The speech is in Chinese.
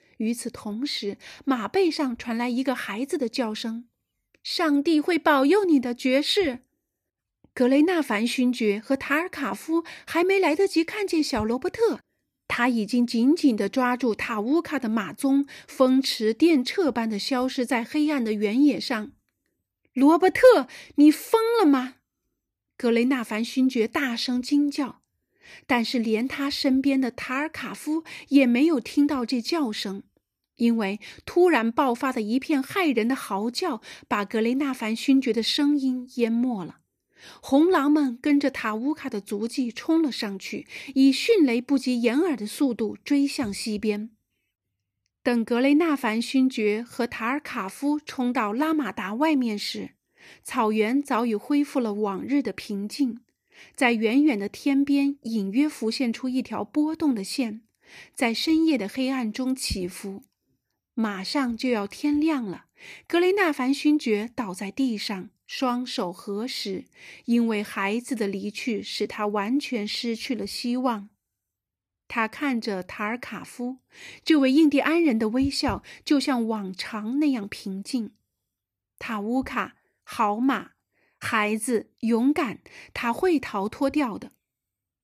与此同时，马背上传来一个孩子的叫声：“上帝会保佑你的，爵士！”格雷纳凡勋爵和塔尔卡夫还没来得及看见小罗伯特。他已经紧紧地抓住塔乌卡的马鬃，风驰电掣般地消失在黑暗的原野上。罗伯特，你疯了吗？格雷纳凡勋爵大声惊叫。但是连他身边的塔尔卡夫也没有听到这叫声，因为突然爆发的一片骇人的嚎叫把格雷纳凡勋爵的声音淹没了。红狼们跟着塔乌卡的足迹冲了上去，以迅雷不及掩耳的速度追向西边。等格雷纳凡勋爵和塔尔卡夫冲到拉马达外面时，草原早已恢复了往日的平静。在远远的天边，隐约浮现出一条波动的线，在深夜的黑暗中起伏。马上就要天亮了，格雷纳凡勋爵倒在地上。双手合十，因为孩子的离去使他完全失去了希望。他看着塔尔卡夫，这位印第安人的微笑就像往常那样平静。塔乌卡，好马，孩子勇敢，他会逃脱掉的